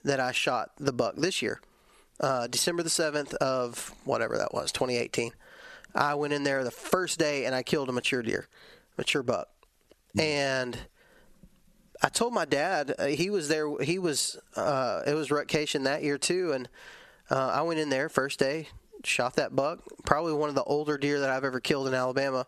that I shot the buck this year. Uh, December the seventh of whatever that was, twenty eighteen, I went in there the first day and I killed a mature deer, mature buck, mm-hmm. and I told my dad he was there. He was uh, it was rutcation that year too, and uh, I went in there first day, shot that buck, probably one of the older deer that I've ever killed in Alabama.